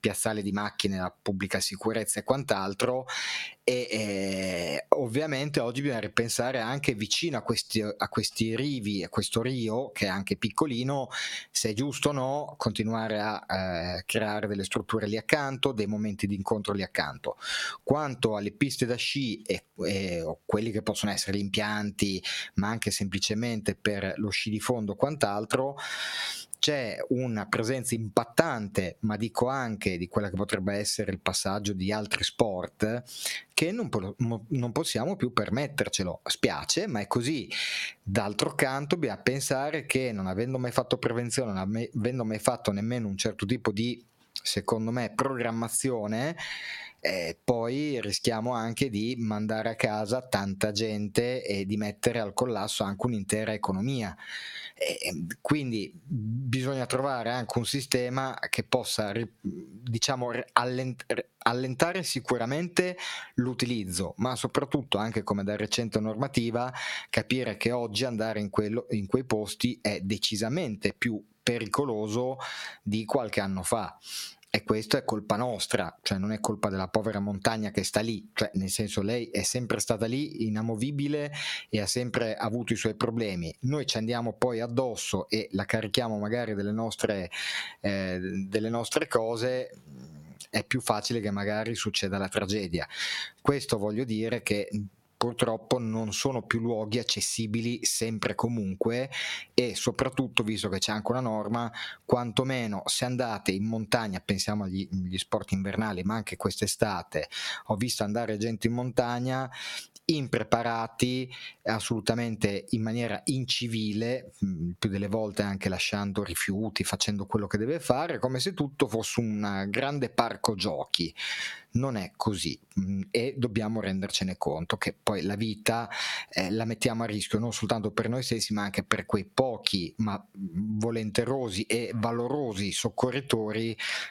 piazzale di macchine, la pubblica sicurezza e quant'altro. E eh, ovviamente oggi bisogna ripensare anche vicino a questi, a questi rivi, a questo Rio, che è anche piccolino, se è giusto o no continuare a eh, creare delle strutture lì accanto, dei momenti di incontro lì accanto. Quanto alle piste da sci e, e, o quelli che possono essere gli impianti, ma anche semplicemente per lo sci di fondo o quant'altro, c'è una presenza impattante. Ma dico anche di quella che potrebbe essere il passaggio di altri sport che non, po- non possiamo più permettercelo spiace ma è così d'altro canto bisogna pensare che non avendo mai fatto prevenzione non avendo mai fatto nemmeno un certo tipo di secondo me programmazione eh, poi rischiamo anche di mandare a casa tanta gente e di mettere al collasso anche un'intera economia e quindi bisogna trovare anche un sistema che possa ri- diciamo allent- allentare sicuramente L'utilizzo, ma soprattutto anche come da recente normativa, capire che oggi andare in, quello, in quei posti è decisamente più pericoloso di qualche anno fa. E questo è colpa nostra, cioè non è colpa della povera montagna che sta lì, cioè nel senso lei è sempre stata lì, inamovibile e ha sempre avuto i suoi problemi. Noi ci andiamo poi addosso e la carichiamo magari delle nostre, eh, delle nostre cose, è più facile che magari succeda la tragedia. Questo voglio dire che purtroppo non sono più luoghi accessibili sempre e comunque e soprattutto, visto che c'è anche una norma, quantomeno se andate in montagna, pensiamo agli sport invernali, ma anche quest'estate ho visto andare gente in montagna, impreparati, assolutamente in maniera incivile, più delle volte anche lasciando rifiuti, facendo quello che deve fare, come se tutto fosse un grande parco giochi. Non è così e dobbiamo rendercene conto che poi la vita eh, la mettiamo a rischio, non soltanto per noi stessi, ma anche per quei pochi ma volenterosi e valorosi soccorritori